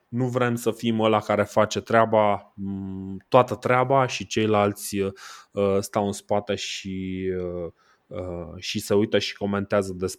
nu vrem să fim ăla care face treaba, toată treaba, și ceilalți stau în spate și, și se uită și comentează